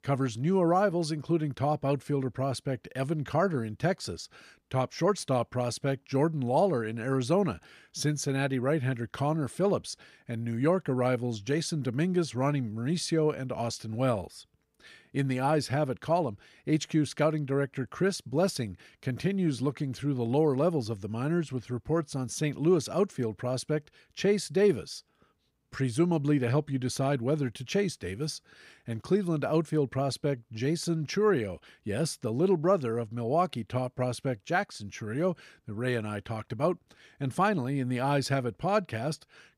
covers new arrivals, including top outfielder prospect Evan Carter in Texas, top shortstop prospect Jordan Lawler in Arizona, Cincinnati right-hander Connor Phillips, and New York arrivals Jason Dominguez, Ronnie Mauricio, and Austin Wells. In the Eyes Have It column, HQ scouting director Chris Blessing continues looking through the lower levels of the minors with reports on St. Louis outfield prospect Chase Davis, presumably to help you decide whether to chase Davis, and Cleveland outfield prospect Jason Churio, yes, the little brother of Milwaukee top prospect Jackson Churio that Ray and I talked about. And finally, in the Eyes Have It podcast,